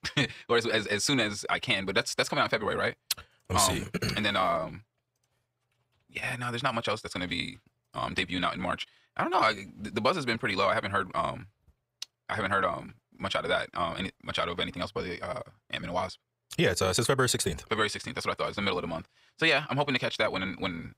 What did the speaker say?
or as, as as soon as i can but that's that's coming out in february right let me um, see and then um yeah, no, there's not much else that's gonna be um, debuting out in March. I don't know. I, the, the buzz has been pretty low. I haven't heard. Um, I haven't heard um, much out of that. Uh, any much out of anything else by the uh, Ant Man and Wasp. Yeah, it's uh since February 16th. February 16th. That's what I thought. It's the middle of the month. So yeah, I'm hoping to catch that when when